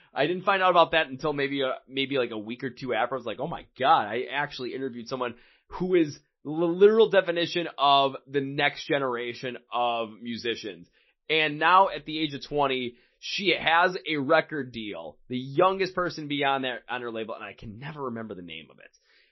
I didn't find out about that until maybe a, maybe like a week or two after. I was like, oh my god! I actually interviewed someone who is the literal definition of the next generation of musicians, and now at the age of twenty. She has a record deal. the youngest person beyond that on her label, And I can never remember the name of it.